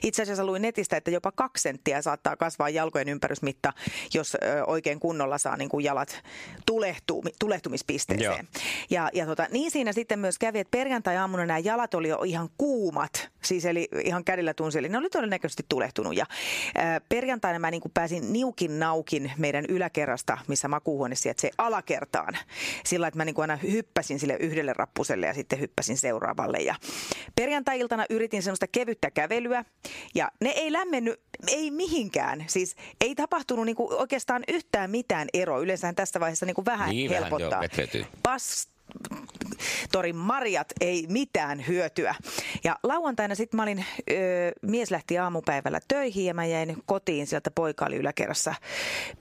itse asiassa luin netistä, että jopa kaksi senttiä saattaa kasvaa jalkojen ympärysmitta, jos oikein kunnolla saa niin kuin jalat. Tulehtu, tulehtumispisteeseen. Joo. Ja, ja tota, niin siinä sitten myös kävi, että perjantai-aamuna nämä jalat oli jo ihan kuumat. Siis eli ihan kädellä tunsi, eli ne oli todennäköisesti tulehtunut. Ja, ää, perjantaina mä niinku pääsin niukin naukin meidän yläkerrasta, missä makuuhuone se alakertaan. Sillä että mä niinku aina hyppäsin sille yhdelle rappuselle ja sitten hyppäsin seuraavalle. Ja perjantai-iltana yritin sellaista kevyttä kävelyä. Ja ne ei lämmennyt ei mihinkään. Siis ei tapahtunut niin oikeastaan yhtään mitään eroa. Yleensä tässä vaiheessa niinku vähän niin helpottaa. Pas marjat, ei mitään hyötyä. Ja lauantaina sitten mä olin, ö, mies lähti aamupäivällä töihin ja mä jäin kotiin sieltä poika oli yläkerrassa.